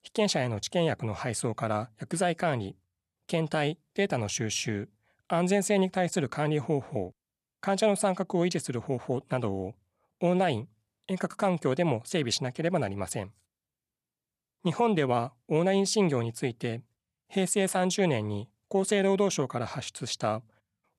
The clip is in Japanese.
被験者への知見薬の配送から薬剤管理、検体、データの収集、安全性に対する管理方法、患者の参画を維持する方法などをオンライン、遠隔環境でも整備しなければなりません。日本ではオンライン診療について平成30年に厚生労働省から発出した